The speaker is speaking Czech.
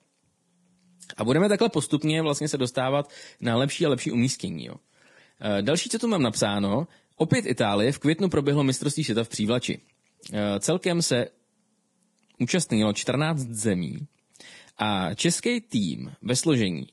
A budeme takhle postupně vlastně se dostávat na lepší a lepší umístění. Další, co tu mám napsáno, opět Itálie, v květnu proběhlo mistrovství světa v přívlači. Celkem se účastnilo 14 zemí a český tým ve složení